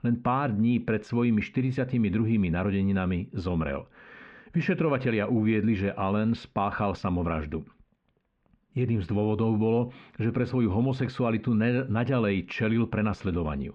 len pár dní pred svojimi 42. narodeninami zomrel. Vyšetrovatelia uviedli, že Allen spáchal samovraždu. Jedným z dôvodov bolo, že pre svoju homosexualitu naďalej čelil prenasledovaniu.